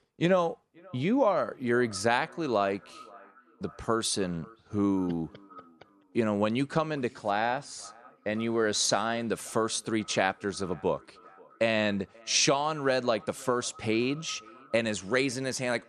You know, you are you're exactly like the person who, you know, when you come into class and you were assigned the first three chapters of a book, and Sean read like the first page and is raising his hand like,